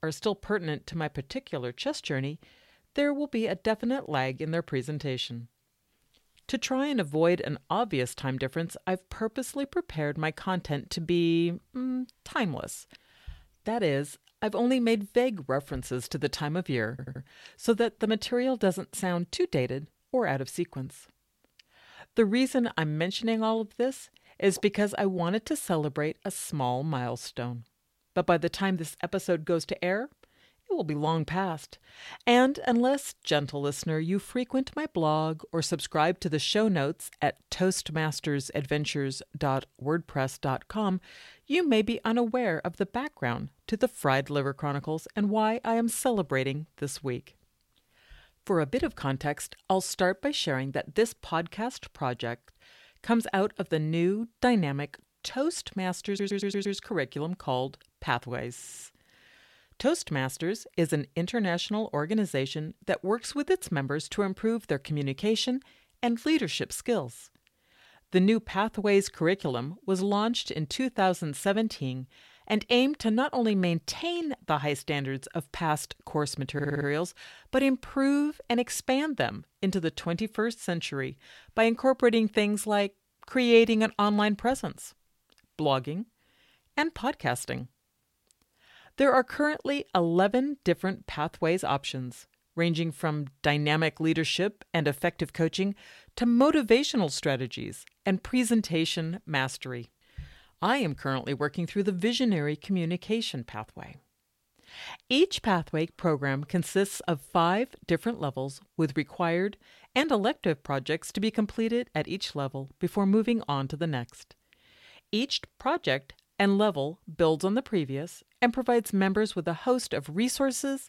are still pertinent to my particular chess journey, there will be a definite lag in their presentation. To try and avoid an obvious time difference, I've purposely prepared my content to be mm, timeless. That is, I've only made vague references to the time of year so that the material doesn't sound too dated or out of sequence the reason i'm mentioning all of this is because i wanted to celebrate a small milestone but by the time this episode goes to air it will be long past and unless gentle listener you frequent my blog or subscribe to the show notes at toastmastersadventures.wordpress.com you may be unaware of the background to the fried liver chronicles and why i am celebrating this week for a bit of context, I'll start by sharing that this podcast project comes out of the new dynamic Toastmasters curriculum called Pathways. Toastmasters is an international organization that works with its members to improve their communication and leadership skills. The new Pathways curriculum was launched in 2017. And aim to not only maintain the high standards of past course materials, but improve and expand them into the 21st century by incorporating things like creating an online presence, blogging, and podcasting. There are currently 11 different pathways options, ranging from dynamic leadership and effective coaching to motivational strategies and presentation mastery. I am currently working through the Visionary Communication Pathway. Each pathway program consists of five different levels with required and elective projects to be completed at each level before moving on to the next. Each project and level builds on the previous and provides members with a host of resources,